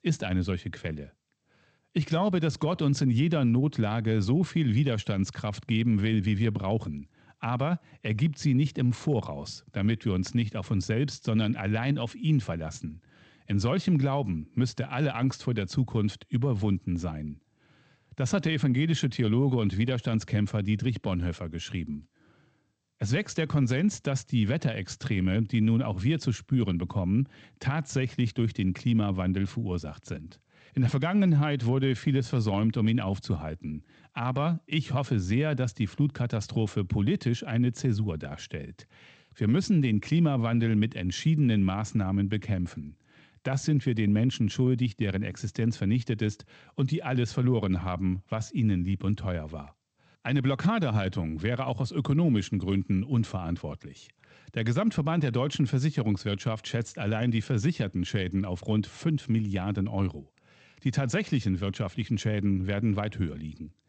ist eine solche Quelle. Ich glaube, dass Gott uns in jeder Notlage so viel Widerstandskraft geben will, wie wir brauchen. Aber er gibt sie nicht im Voraus, damit wir uns nicht auf uns selbst, sondern allein auf ihn verlassen. In solchem Glauben müsste alle Angst vor der Zukunft überwunden sein. Das hat der evangelische Theologe und Widerstandskämpfer Dietrich Bonhoeffer geschrieben. Es wächst der Konsens, dass die Wetterextreme, die nun auch wir zu spüren bekommen, tatsächlich durch den Klimawandel verursacht sind. In der Vergangenheit wurde vieles versäumt, um ihn aufzuhalten. Aber ich hoffe sehr, dass die Flutkatastrophe politisch eine Zäsur darstellt. Wir müssen den Klimawandel mit entschiedenen Maßnahmen bekämpfen. Das sind wir den Menschen schuldig, deren Existenz vernichtet ist und die alles verloren haben, was ihnen lieb und teuer war. Eine Blockadehaltung wäre auch aus ökonomischen Gründen unverantwortlich. Der Gesamtverband der deutschen Versicherungswirtschaft schätzt allein die versicherten Schäden auf rund 5 Milliarden Euro. Die tatsächlichen wirtschaftlichen Schäden werden weit höher liegen.